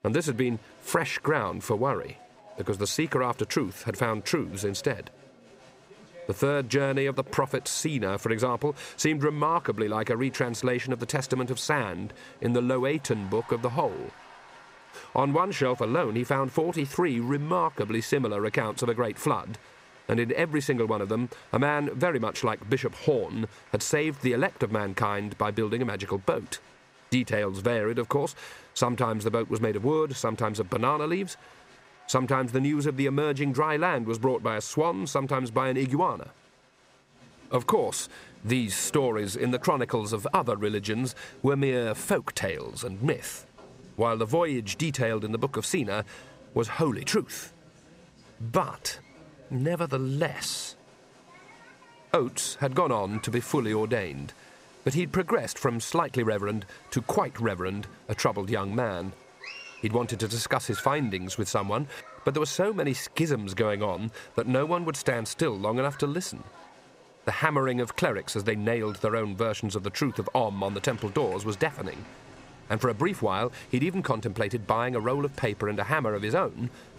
and this had been fresh ground for worry. Because the seeker after truth had found truths instead. The third journey of the prophet Sina, for example, seemed remarkably like a retranslation of the Testament of Sand in the Loeton Book of the Whole. On one shelf alone he found forty-three remarkably similar accounts of a great flood, and in every single one of them a man very much like Bishop Horn had saved the elect of mankind by building a magical boat. Details varied, of course. Sometimes the boat was made of wood, sometimes of banana leaves. Sometimes the news of the emerging dry land was brought by a swan, sometimes by an iguana. Of course, these stories in the chronicles of other religions were mere folk tales and myth, while the voyage detailed in the book of Sina was holy truth. But nevertheless Oates had gone on to be fully ordained, but he'd progressed from slightly reverend to quite reverend, a troubled young man. He'd wanted to discuss his findings with someone, but there were so many schisms going on that no one would stand still long enough to listen. The hammering of clerics as they nailed their own versions of the truth of Om on the temple doors was deafening, and for a brief while he'd even contemplated buying a roll of paper and a hammer of his own